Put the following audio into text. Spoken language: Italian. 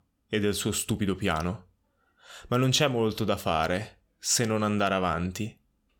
e del suo stupido piano. Ma non c'è molto da fare se non andare avanti.